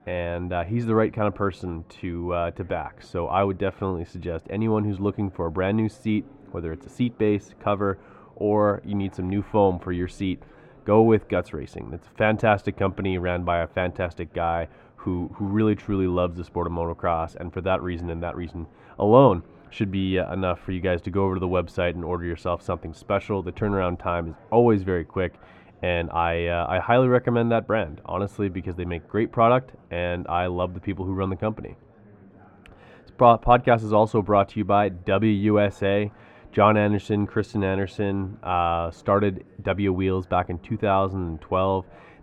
and uh, he's the right kind of person to uh, to back. So I would definitely suggest anyone who's looking for a brand new seat, whether it's a seat base cover or you need some new foam for your seat, go with Guts Racing. It's a fantastic company ran by a fantastic guy who who really truly loves the sport of motocross. And for that reason, and that reason alone, should be enough for you guys to go over to the website and order yourself something special. The turnaround time is always very quick. And I, uh, I highly recommend that brand, honestly, because they make great product and I love the people who run the company. This podcast is also brought to you by WUSA. John Anderson, Kristen Anderson uh, started W Wheels back in 2012.